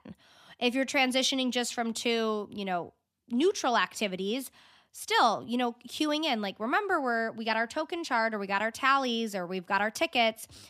If you're transitioning just from two, you know, neutral activities, still you know queuing in like remember we we got our token chart or we got our tallies or we've got our tickets